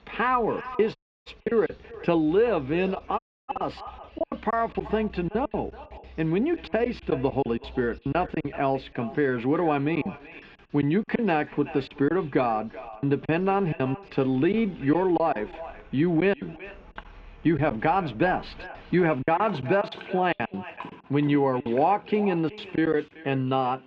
power, his Spirit, to live in us. What a powerful thing to know. And when you taste of the Holy Spirit, nothing else compares. What do I mean? When you connect with the Spirit of God and depend on him to lead your life, you win. You have God's best. You have God's best plan when you are walking in the Spirit and not